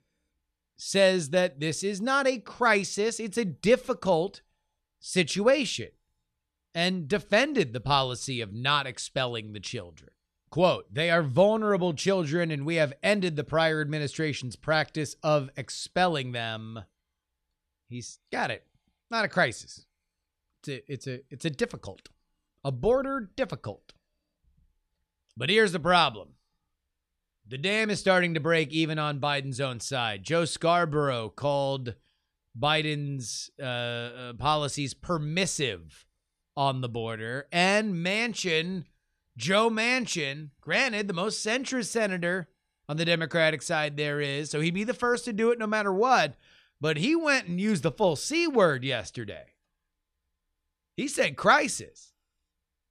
says that this is not a crisis it's a difficult situation and defended the policy of not expelling the children quote they are vulnerable children and we have ended the prior administration's practice of expelling them he's got it not a crisis it's a, it's, a, it's a difficult a border difficult but here's the problem the dam is starting to break even on biden's own side joe scarborough called biden's uh, policies permissive on the border and mansion Joe Manchin, granted, the most centrist senator on the Democratic side there is, so he'd be the first to do it no matter what, but he went and used the full C word yesterday. He said crisis.